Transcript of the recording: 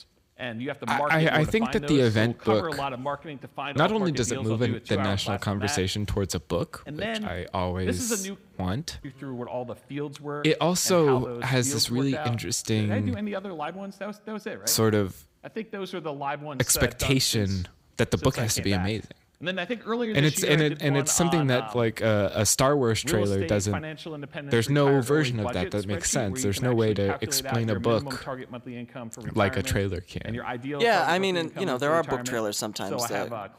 I. I think that the event book, not only does it move in the national conversation towards a book, which I always want. Mm-hmm. It also has this really interesting. Sort of. Expectation that the book has to be amazing, and it's and it and it's something that like a, a Star Wars trailer doesn't. There's no version of that that makes sense. There's no way to explain a book like a trailer can. Yeah, I mean, and, you know, there are book trailers sometimes that